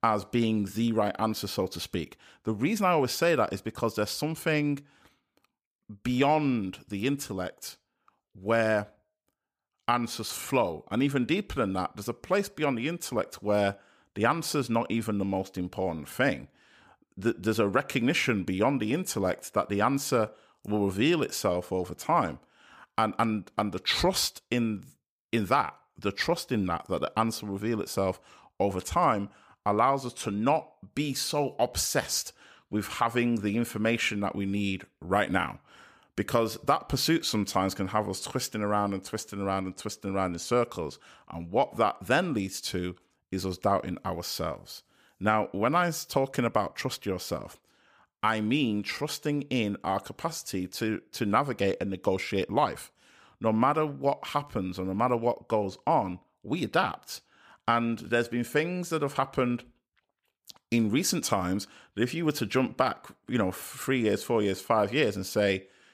as being the right answer, so to speak. The reason I always say that is because there's something beyond the intellect where. Answers flow, and even deeper than that, there's a place beyond the intellect where the answer is not even the most important thing. There's a recognition beyond the intellect that the answer will reveal itself over time, and and and the trust in in that, the trust in that that the answer will reveal itself over time allows us to not be so obsessed with having the information that we need right now. Because that pursuit sometimes can have us twisting around and twisting around and twisting around in circles. and what that then leads to is us doubting ourselves. Now when I was talking about trust yourself, I mean trusting in our capacity to to navigate and negotiate life. No matter what happens or no matter what goes on, we adapt. And there's been things that have happened in recent times that if you were to jump back you know three years, four years, five years and say,